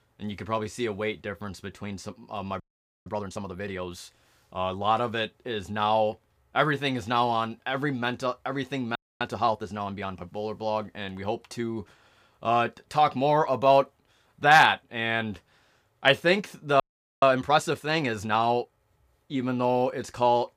and you could probably see a weight difference between some uh, my brother and some of the videos. Uh, a lot of it is now. Everything is now on every mental. Everything mental health is now on Beyond Bipolar blog, and we hope to uh, t- talk more about that. And I think the impressive thing is now. Even though it's called